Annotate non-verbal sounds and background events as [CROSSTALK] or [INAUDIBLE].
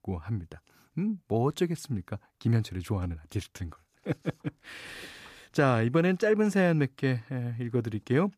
합니다. 음, 뭐 어쩌겠습니까? 김현철이 좋아하는 아티스트인걸. [LAUGHS] 자, 이번엔 짧은 사연 몇개 읽어 드릴게요.